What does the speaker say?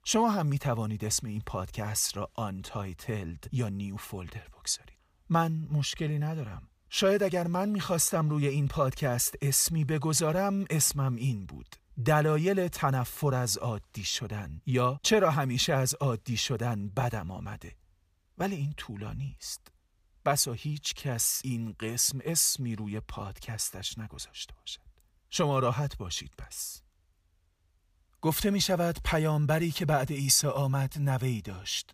شما هم می توانید اسم این پادکست را آنتایتلد یا نیو فولدر بگذارید من مشکلی ندارم شاید اگر من میخواستم روی این پادکست اسمی بگذارم اسمم این بود دلایل تنفر از عادی شدن یا چرا همیشه از عادی شدن بدم آمده ولی این طولانی است بسا هیچ کس این قسم اسمی روی پادکستش نگذاشته باشد شما راحت باشید پس گفته می شود پیامبری که بعد عیسی آمد نوی داشت